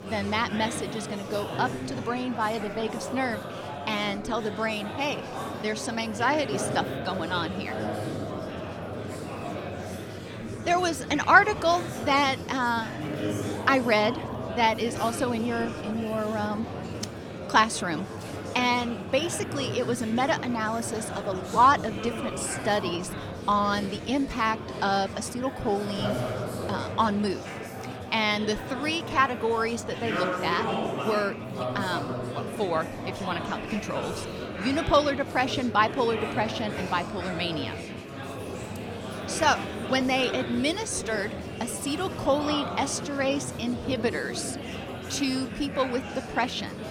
then that message is going to go up to the brain via the vagus nerve and tell the brain, hey, there's some anxiety stuff going on here. There was an article that uh, I read that is also in your in your um, classroom, and basically it was a meta analysis of a lot of different studies on the impact of acetylcholine uh, on mood. And the three categories that they looked at were um, well, four if you want to count the controls: unipolar depression, bipolar depression, and bipolar mania. So, when they administered acetylcholine esterase inhibitors to people with depression,